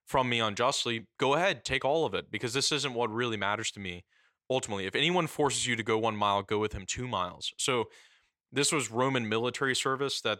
From me unjustly, go ahead, take all of it, because this isn't what really matters to me ultimately. If anyone forces you to go one mile, go with him two miles. So, this was Roman military service that